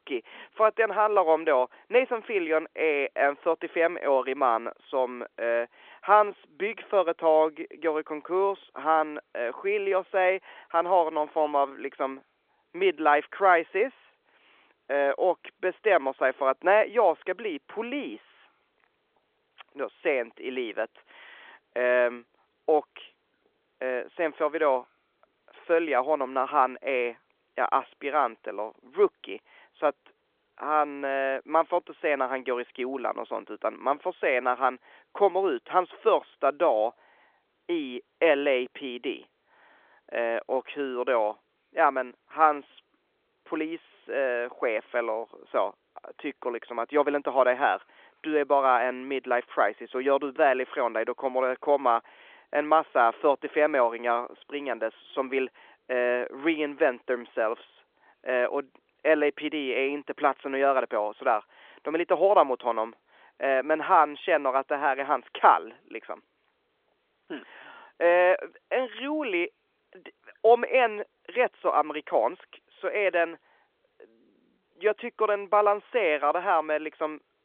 För att den handlar om då, Nathan Fillion är en 45-årig man som, eh, hans byggföretag går i konkurs, han eh, skiljer sig, han har någon form av liksom Midlife Crisis eh, och bestämmer sig för att nej, jag ska bli polis. Då, sent i livet. Eh, och eh, sen får vi då följa honom när han är ja, aspirant eller rookie så att han, man får inte se när han går i skolan och sånt utan man får se när han kommer ut, hans första dag i LAPD och hur då, ja men hans polischef eller så, tycker liksom att jag vill inte ha dig här, du är bara en midlife crisis och gör du väl ifrån dig då kommer det komma en massa 45-åringar springandes som vill eh, reinvent themselves eh, och LAPD är inte platsen att göra det på så där. De är lite hårda mot honom, eh, men han känner att det här är hans kall. Liksom. Mm. Eh, en rolig, om en rätt så amerikansk, så är den, jag tycker den balanserar det här med liksom,